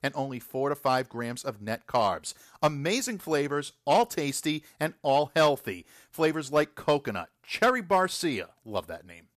and only four to five grams of net carbs. Amazing flavors, all tasty and all healthy. Flavors like coconut, cherry barcia, love that name.